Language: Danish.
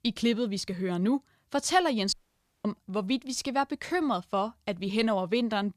I klippet, vi skal høre nu, fortæller Jens om, hvorvidt vi skal være bekymret for, at vi hen over vinteren